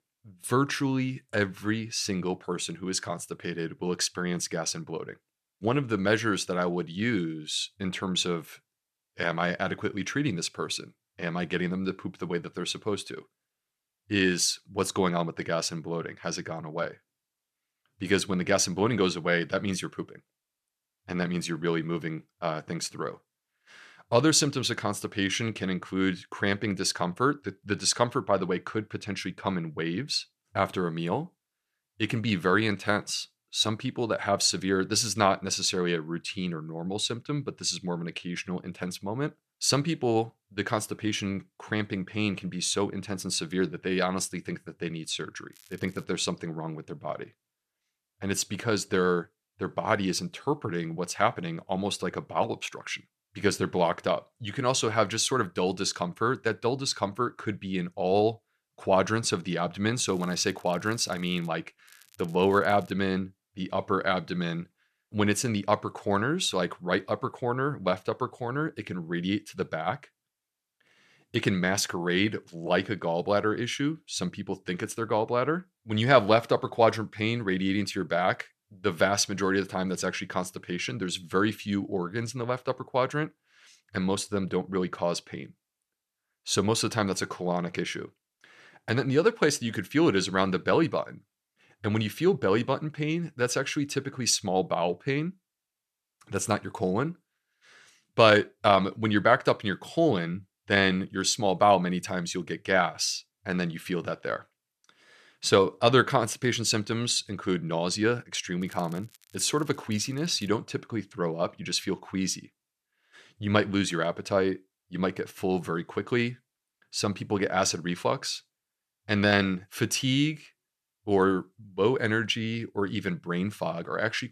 Virtually every single person who is constipated will experience gas and bloating. One of the measures that I would use in terms of, am I adequately treating this person? Am I getting them to poop the way that they're supposed to? Is what's going on with the gas and bloating? Has it gone away? Because when the gas and bloating goes away, that means you're pooping. And that means you're really moving uh, things through. Other symptoms of constipation can include cramping discomfort. The, the discomfort, by the way, could potentially come in waves after a meal. It can be very intense. Some people that have severe, this is not necessarily a routine or normal symptom, but this is more of an occasional intense moment. Some people, the constipation, cramping pain can be so intense and severe that they honestly think that they need surgery. They think that there's something wrong with their body. And it's because they're, their body is interpreting what's happening almost like a bowel obstruction because they're blocked up. You can also have just sort of dull discomfort. That dull discomfort could be in all quadrants of the abdomen. So when I say quadrants, I mean like the lower abdomen, the upper abdomen. When it's in the upper corners, so like right upper corner, left upper corner, it can radiate to the back. It can masquerade like a gallbladder issue. Some people think it's their gallbladder. When you have left upper quadrant pain radiating to your back, the vast majority of the time, that's actually constipation. There's very few organs in the left upper quadrant, and most of them don't really cause pain. So, most of the time, that's a colonic issue. And then the other place that you could feel it is around the belly button. And when you feel belly button pain, that's actually typically small bowel pain. That's not your colon. But um, when you're backed up in your colon, then your small bowel, many times you'll get gas, and then you feel that there. So, other constipation symptoms include nausea, extremely common. It's sort of a queasiness. You don't typically throw up, you just feel queasy. You might lose your appetite. You might get full very quickly. Some people get acid reflux. And then fatigue or low energy or even brain fog are